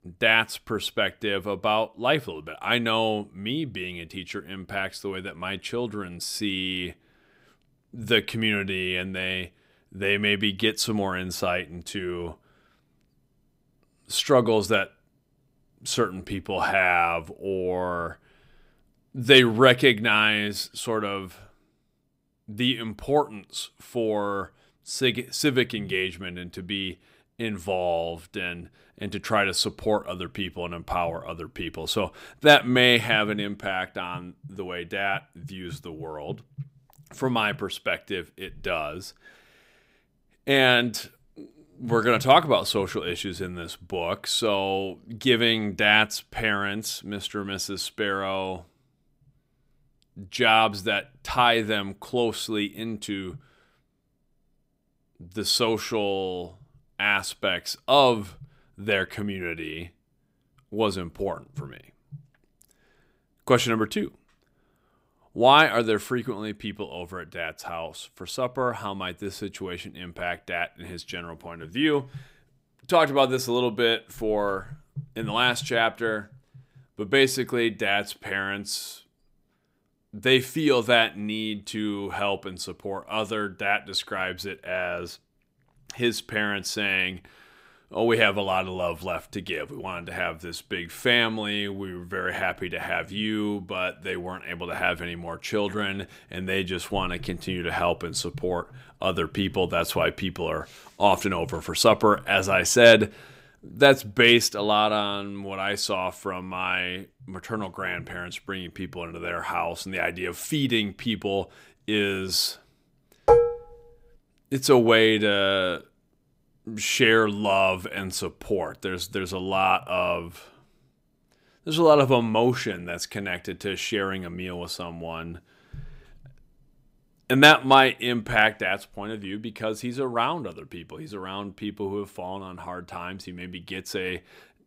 that's perspective about life a little bit. I know me being a teacher impacts the way that my children see the community and they they maybe get some more insight into struggles that certain people have or they recognize sort of the importance for cig- civic engagement and to be involved and and to try to support other people and empower other people. So that may have an impact on the way dat views the world. From my perspective, it does. And we're going to talk about social issues in this book. So giving dat's parents, Mr. and Mrs. Sparrow, Jobs that tie them closely into the social aspects of their community was important for me. Question number two: Why are there frequently people over at Dad's house for supper? How might this situation impact Dad in his general point of view? We talked about this a little bit for in the last chapter, but basically Dad's parents they feel that need to help and support other that describes it as his parents saying oh we have a lot of love left to give we wanted to have this big family we were very happy to have you but they weren't able to have any more children and they just want to continue to help and support other people that's why people are often over for supper as i said that's based a lot on what i saw from my maternal grandparents bringing people into their house and the idea of feeding people is it's a way to share love and support there's there's a lot of there's a lot of emotion that's connected to sharing a meal with someone and that might impact At's point of view because he's around other people. He's around people who have fallen on hard times. He maybe gets a